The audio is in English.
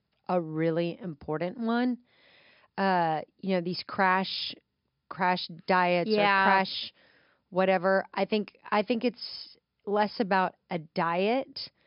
a really important one. Uh, you know, these crash crash diets yeah. or crash whatever. I think I think it's less about a diet